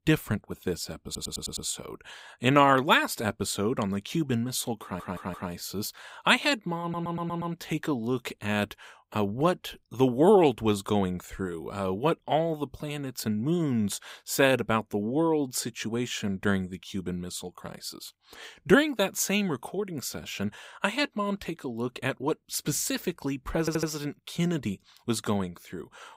different with this episode. In our last episode on the Cuban Missile Crisis, I had mom take a look at uh, what the world was going through, uh, what all the planets and moons said about the world situation during the Cuban Missile Crisis. During that same recording session, I had mom take a look at what specifically President Kennedy was going through.